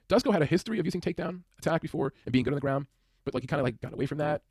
Dusko had a history of using takedown attack before and being good on the ground. But like he kind of like got away from that.